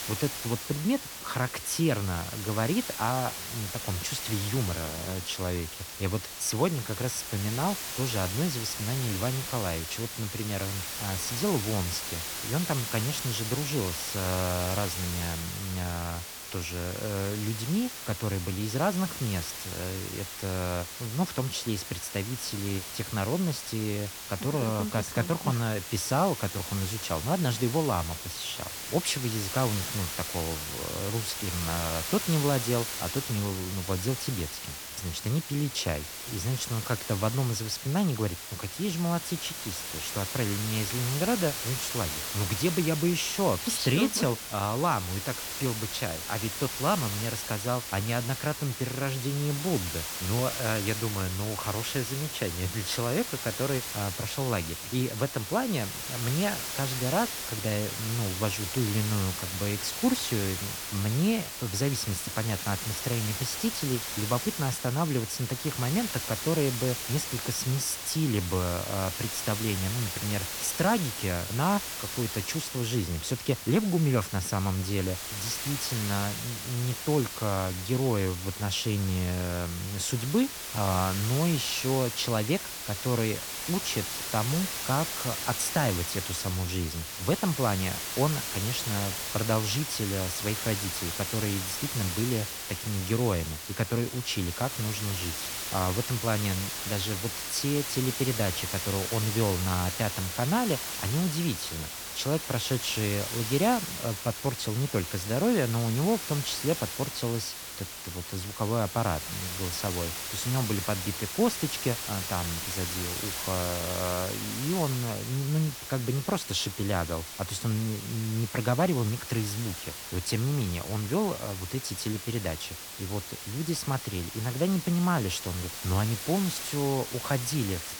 вот этот вот предмет характерно говорит о э, таком чувстве юмора а, человеке. И вот сегодня как раз вспоминал тоже одно из воспоминаний Льва Николаевича. Вот, например, он а, сидел в Омске, и он там, конечно же, дружил с а, разными... А, тоже людьми, которые были из разных мест, это, ну, в том числе из представителей тех народностей, которых а ко- он писал, которых он изучал. но однажды его лама посещал. Общего языка у них, ну, такого русским, тот не владел, а тот не владел тибетским. Значит, они пили чай. И значит, он как-то в одном из воспоминаний говорит: "Ну какие же молодцы чекисты, что отправили меня из Ленинграда, значит лагерь. Ну где бы я бы еще встретил а ламу и так пил бы чай. А ведь тот лама мне рассказал о неоднократном перерождении Будды. Но ну, я думаю, ну хорошее замечание для человека, который прошел лагерь. И в этом плане мне каждый раз, когда ну вожу ту или иную как бы экскурсию, мне в зависимости, понятно, от настроения посетителей, любопытно останавливаться на таких моментах которые бы несколько сместили бы представление, ну, например, страгики на какое-то чувство жизни. Все-таки Лев Гумилев на самом деле действительно не только герой в отношении судьбы, но еще человек, который учит тому, как отстаивать эту саму жизнь. В этом плане он, конечно, продолжитель своих родителей, которые действительно были такими героями, и которые учили, как нужно жить. А в этом плане даже вот те телепередачи, которые он вел на пятом канале, они удивительны. Человек, прошедший лагеря, подпортил не только здоровье, но у него в том числе подпортилось этот вот звуковой аппарат голосовой. То есть у него были подбиты косточки а, там позади уха, и он не, ну, не, как бы не просто шепелявил, а то есть он не проговаривал некоторые звуки. И вот тем не менее он вел вот эти телепередачи. И вот люди смотрели. Иногда не понимали, что он говорит, но они полностью уходили в